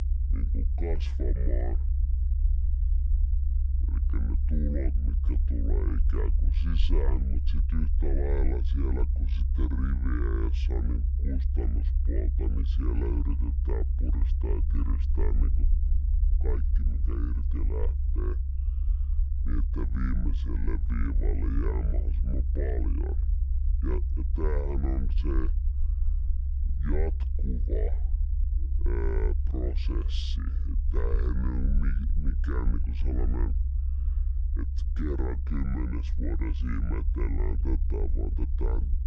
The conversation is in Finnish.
niin kuin kasvamaan, eli ne tulot, mitkä tulee ikään kuin sisään, mutta sitten yhtä lailla siellä kun sitten rivejä, joissa on niin kuin kustannuspuolta, niin siellä yritetään puristaa ja tiristää niin kaikki, mikä irti lähtee, niin että viimeiselle viivalle jää mahdollisimman paljon. Ja tämähän on se jatkuva ö, prosessi. Tämähän ei ole mikään niinku sellainen, että kerran kymmenesvuodessa ihmetellään tätä, vaan tätä